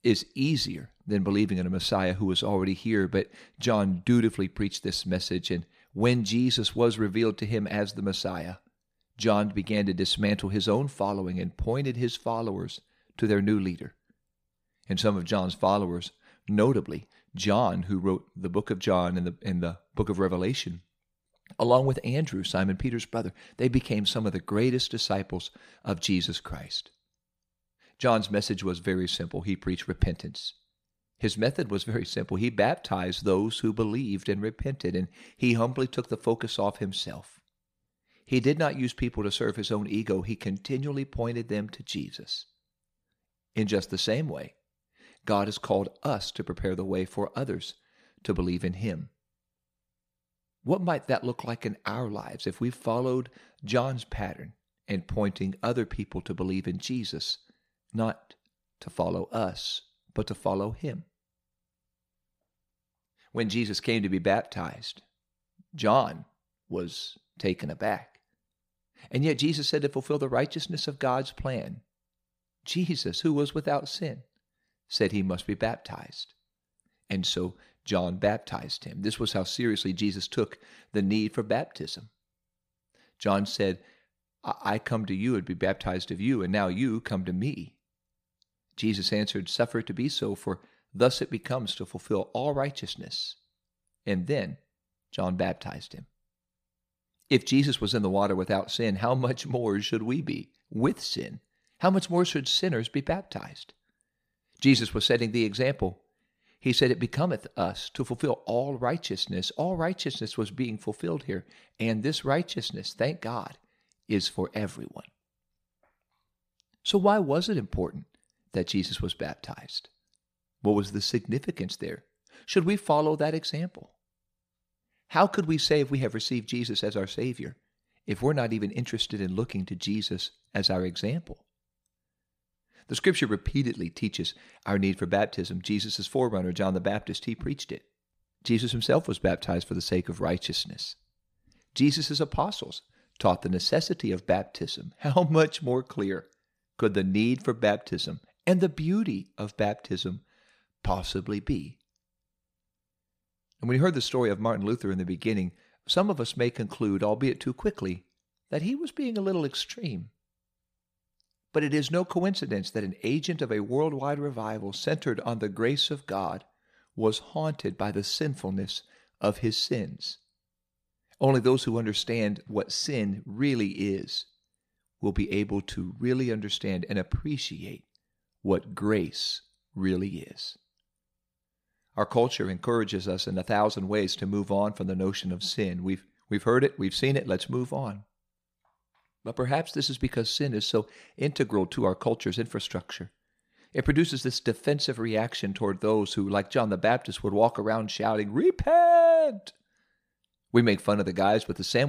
is easier than believing in a Messiah who was already here, but John dutifully preached this message and when Jesus was revealed to him as the Messiah, John began to dismantle his own following and pointed his followers to their new leader. And some of John's followers, notably John, who wrote the book of John and in the, in the book of Revelation, along with Andrew, Simon Peter's brother, they became some of the greatest disciples of Jesus Christ. John's message was very simple he preached repentance. His method was very simple. He baptized those who believed and repented, and he humbly took the focus off himself. He did not use people to serve his own ego. He continually pointed them to Jesus. In just the same way, God has called us to prepare the way for others to believe in him. What might that look like in our lives if we followed John's pattern and pointing other people to believe in Jesus, not to follow us, but to follow him? When Jesus came to be baptized, John was taken aback. And yet, Jesus said to fulfill the righteousness of God's plan, Jesus, who was without sin, said he must be baptized. And so, John baptized him. This was how seriously Jesus took the need for baptism. John said, I come to you and be baptized of you, and now you come to me. Jesus answered, Suffer it to be so, for Thus it becomes to fulfill all righteousness. And then John baptized him. If Jesus was in the water without sin, how much more should we be with sin? How much more should sinners be baptized? Jesus was setting the example. He said, It becometh us to fulfill all righteousness. All righteousness was being fulfilled here. And this righteousness, thank God, is for everyone. So, why was it important that Jesus was baptized? What was the significance there? Should we follow that example? How could we say if we have received Jesus as our Savior if we're not even interested in looking to Jesus as our example? The Scripture repeatedly teaches our need for baptism. Jesus' forerunner, John the Baptist, he preached it. Jesus himself was baptized for the sake of righteousness. Jesus' apostles taught the necessity of baptism. How much more clear could the need for baptism and the beauty of baptism possibly be and when we heard the story of martin luther in the beginning some of us may conclude albeit too quickly that he was being a little extreme but it is no coincidence that an agent of a worldwide revival centered on the grace of god was haunted by the sinfulness of his sins only those who understand what sin really is will be able to really understand and appreciate what grace really is our culture encourages us in a thousand ways to move on from the notion of sin. We've, we've heard it, we've seen it, let's move on. But perhaps this is because sin is so integral to our culture's infrastructure. It produces this defensive reaction toward those who, like John the Baptist, would walk around shouting, Repent! We make fun of the guys with the